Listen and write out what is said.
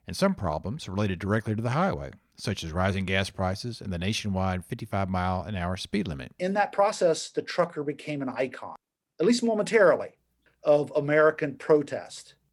and some problems related directly to the highway, such as rising gas prices and the nationwide 55 mile an hour speed limit. In that process, the trucker became an icon, at least momentarily, of American protest.